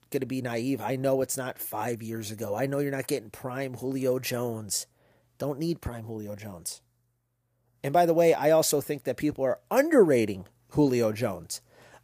going to be naive. I know it's not five years ago. I know you're not getting prime Julio Jones. Don't need prime Julio Jones. And by the way, I also think that people are underrating Julio Jones.